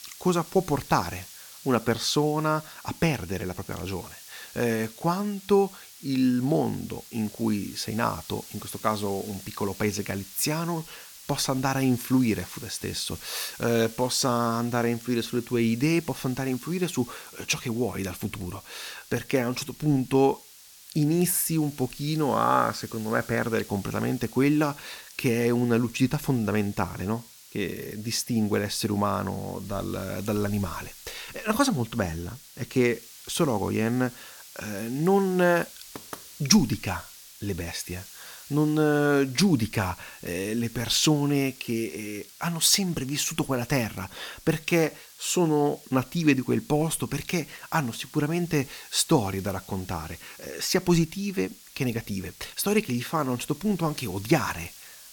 cosa può portare una persona a perdere la propria ragione, eh, quanto il mondo in cui sei nato, in questo caso un piccolo paese galiziano, possa andare a influire su te stesso, eh, possa andare a influire sulle tue idee, possa andare a influire su eh, ciò che vuoi dal futuro, perché a un certo punto inizi un pochino a, secondo me, perdere completamente quella che è una lucidità fondamentale, no? Che distingue l'essere umano dal, dall'animale. E una cosa molto bella è che Sorogoyen eh, non giudica. Le bestie, non eh, giudica eh, le persone che eh, hanno sempre vissuto quella terra perché sono native di quel posto, perché hanno sicuramente storie da raccontare, eh, sia positive che negative. Storie che gli fanno a un certo punto anche odiare